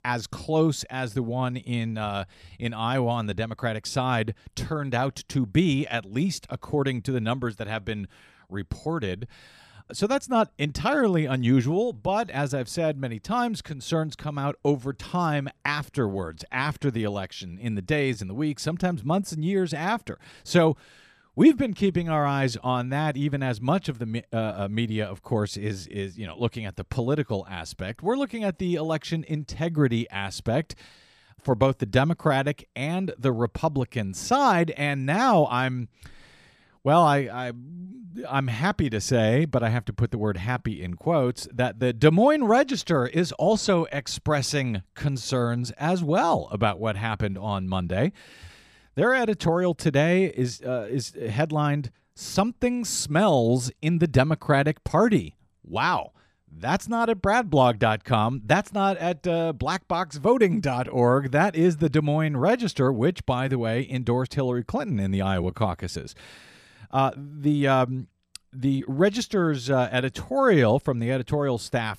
as close as the one in uh, in Iowa on the democratic side turned out to be at least according to the numbers that have been reported so that's not entirely unusual, but as I've said many times, concerns come out over time afterwards, after the election, in the days, in the weeks, sometimes months and years after. So we've been keeping our eyes on that, even as much of the uh, media, of course, is is you know looking at the political aspect. We're looking at the election integrity aspect for both the Democratic and the Republican side, and now I'm. Well, I, I I'm happy to say, but I have to put the word "happy" in quotes that the Des Moines Register is also expressing concerns as well about what happened on Monday. Their editorial today is uh, is headlined "Something Smells in the Democratic Party." Wow, that's not at Bradblog.com. That's not at uh, BlackboxVoting.org. That is the Des Moines Register, which, by the way, endorsed Hillary Clinton in the Iowa caucuses. Uh, the um, the Register's uh, editorial from the editorial